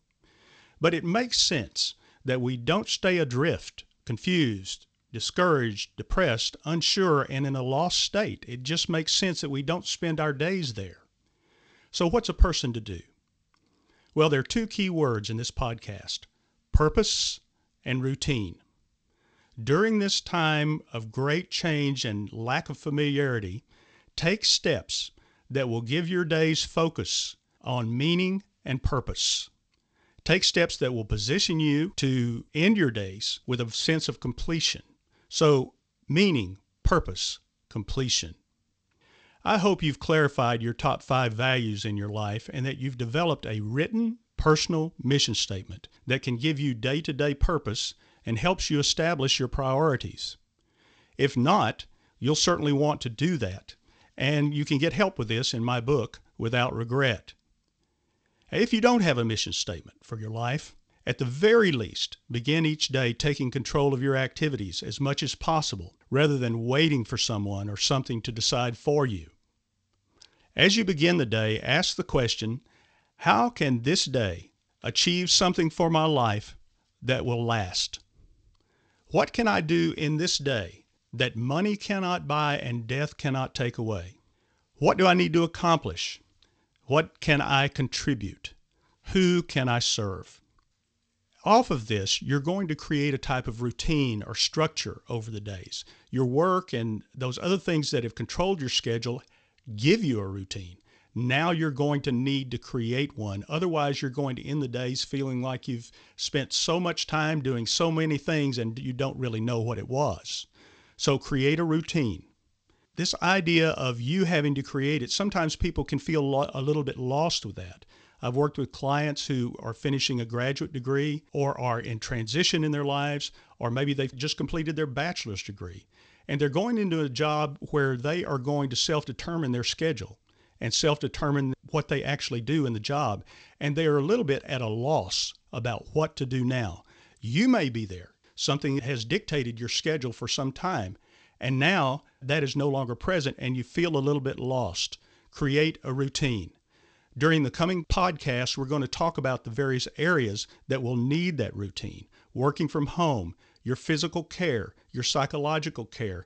But it makes sense that we don't stay adrift, confused, discouraged, depressed, unsure, and in a lost state. It just makes sense that we don't spend our days there. So, what's a person to do? Well, there are two key words in this podcast purpose and routine. During this time of great change and lack of familiarity, take steps that will give your days focus on meaning and purpose. Take steps that will position you to end your days with a sense of completion. So, meaning, purpose, completion. I hope you've clarified your top five values in your life and that you've developed a written, personal mission statement that can give you day to day purpose and helps you establish your priorities. If not, you'll certainly want to do that, and you can get help with this in my book, Without Regret. If you don't have a mission statement for your life, at the very least begin each day taking control of your activities as much as possible rather than waiting for someone or something to decide for you. As you begin the day, ask the question, How can this day achieve something for my life that will last? What can I do in this day that money cannot buy and death cannot take away? What do I need to accomplish? What can I contribute? Who can I serve? Off of this, you're going to create a type of routine or structure over the days. Your work and those other things that have controlled your schedule give you a routine. Now you're going to need to create one. Otherwise, you're going to end the days feeling like you've spent so much time doing so many things and you don't really know what it was. So, create a routine. This idea of you having to create it, sometimes people can feel lo- a little bit lost with that. I've worked with clients who are finishing a graduate degree or are in transition in their lives, or maybe they've just completed their bachelor's degree. And they're going into a job where they are going to self determine their schedule and self determine what they actually do in the job. And they are a little bit at a loss about what to do now. You may be there, something has dictated your schedule for some time. And now that is no longer present, and you feel a little bit lost. Create a routine. During the coming podcast, we're going to talk about the various areas that will need that routine working from home, your physical care, your psychological care,